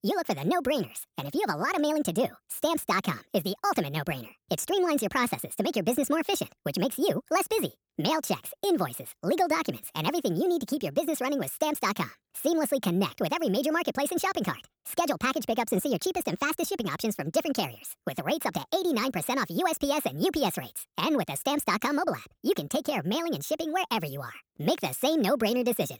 you look for the no brainers. And if you have a lot of mailing to do, stamps.com is the ultimate no brainer. It streamlines your processes to make your business more efficient, which makes you less busy. Mail checks, invoices, legal documents, and everything you need to keep your business running with stamps.com seamlessly connect with every major marketplace and shopping cart. Schedule package pickups and see your cheapest and fastest shipping options from different carriers. With rates up to 89% off USPS and UPS rates. And with the Stamps.com mobile app, you can take care of mailing and shipping wherever you are. Make the same no brainer decision